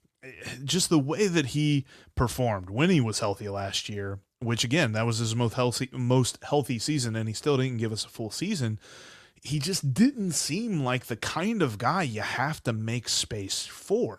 just the way that he performed when he was healthy last year which again that was his most healthy most healthy season and he still didn't give us a full season, he just didn't seem like the kind of guy you have to make space for